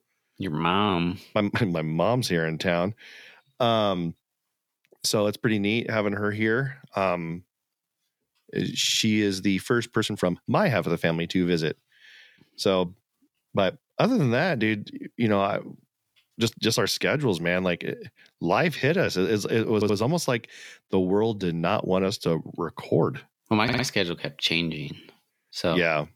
Your mom my my mom's here in town. Um, so it's pretty neat having her here. Um, she is the first person from my half of the family to visit. So, but other than that, dude, you know I just just our schedules man like it, life hit us it, it, it was almost like the world did not want us to record well my schedule kept changing so yeah